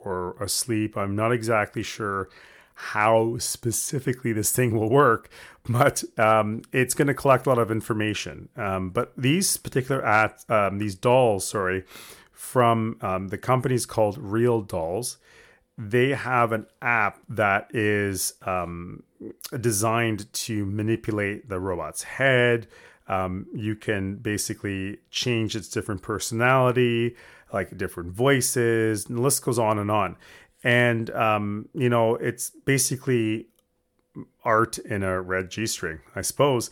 or asleep, I'm not exactly sure how specifically this thing will work, but um, it's gonna collect a lot of information. Um, but these particular at um, these dolls, sorry, from um, the companies called real dolls. They have an app that is um, designed to manipulate the robot's head. Um, you can basically change its different personality, like different voices, and the list goes on and on. And, um, you know, it's basically art in a red G string, I suppose.